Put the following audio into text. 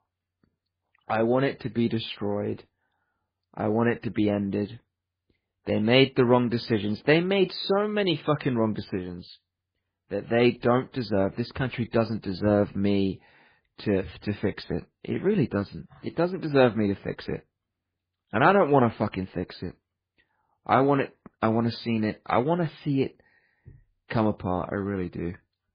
i want it to be destroyed i want it to be ended they made the wrong decisions they made so many fucking wrong decisions that they don't deserve. This country doesn't deserve me to f- to fix it. It really doesn't. It doesn't deserve me to fix it, and I don't want to fucking fix it. I want it. I want to see it. I want to see it come apart. I really do.